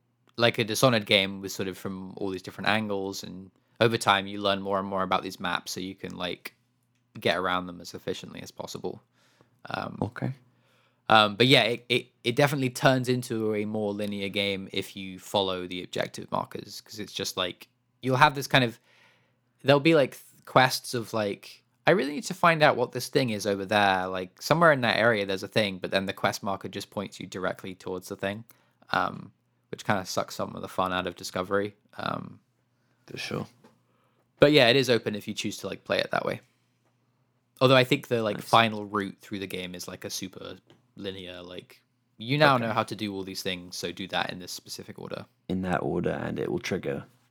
like a dishonored game with sort of from all these different angles and over time you learn more and more about these maps so you can like get around them as efficiently as possible. Um, okay. Um, but yeah, it, it it definitely turns into a more linear game if you follow the objective markers because it's just like you'll have this kind of there'll be like quests of like I really need to find out what this thing is over there like somewhere in that area there's a thing but then the quest marker just points you directly towards the thing, um, which kind of sucks some of the fun out of discovery. For um, sure. But yeah, it is open if you choose to like play it that way. Although I think the like nice. final route through the game is like a super linear like you now okay. know how to do all these things so do that in this specific order in that order and it will trigger